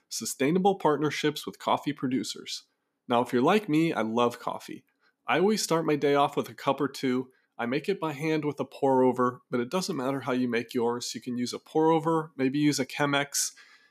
sustainable partnerships with coffee producers. Now, if you're like me, I love coffee. I always start my day off with a cup or two. I make it by hand with a pour over, but it doesn't matter how you make yours. You can use a pour over, maybe use a Chemex.